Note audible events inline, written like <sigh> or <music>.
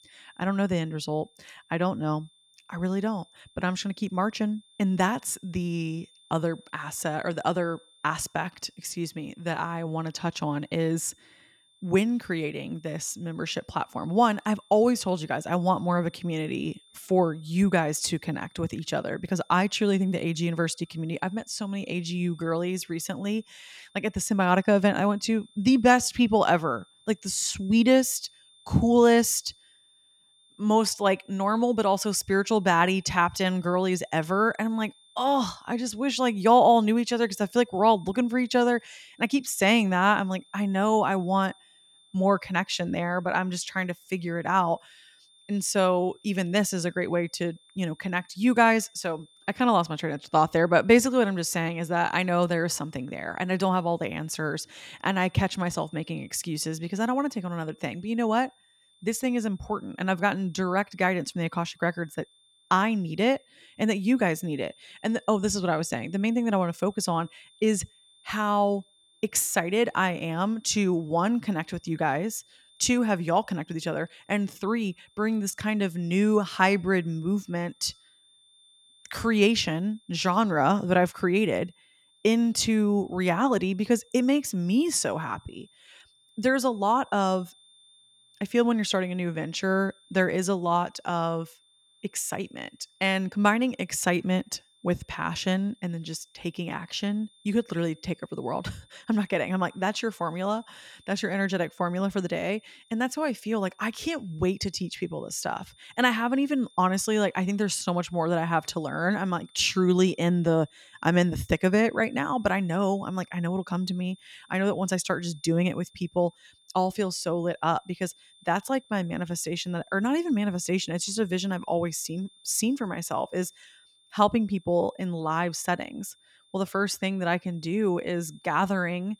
I don't know the end result. I don't know. I really don't, but I'm just gonna keep marching. And that's the other asset or the other aspect, excuse me, that I wanna to touch on is. When creating this membership platform, one, I've always told you guys I want more of a community for you guys to connect with each other because I truly think the AG University community, I've met so many AGU girlies recently, like at the Symbiotica event I went to, the best people ever, like the sweetest, coolest, most like normal, but also spiritual, baddie, tapped in girlies ever. And I'm like, oh, I just wish like y'all all knew each other because I feel like we're all looking for each other. And I keep saying that. I'm like, I know I want. More connection there, but I'm just trying to figure it out. And so, even this is a great way to, you know, connect you guys. So, I kind of lost my train of thought there, but basically, what I'm just saying is that I know there is something there and I don't have all the answers. And I catch myself making excuses because I don't want to take on another thing. But you know what? This thing is important. And I've gotten direct guidance from the Akashic Records that I need it and that you guys need it. And the, oh, this is what I was saying. The main thing that I want to focus on is how. Excited, I am to one connect with you guys, two have y'all connect with each other, and three bring this kind of new hybrid movement creation genre that I've created into reality because it makes me so happy. There's a lot of, I feel, when you're starting a new venture, there is a lot of excitement and combining excitement with passion and then just taking action you could literally take over the world <laughs> i'm not kidding i'm like that's your formula that's your energetic formula for the day and that's how i feel like i can't wait to teach people this stuff and i haven't even honestly like i think there's so much more that i have to learn i'm like truly in the i'm in the thick of it right now but i know i'm like i know it'll come to me i know that once i start just doing it with people all feel so lit up because that's like my manifestation that or not even manifestation it's just a vision i've always seen seen for myself is helping people in live settings. Well, the first thing that I can do is gathering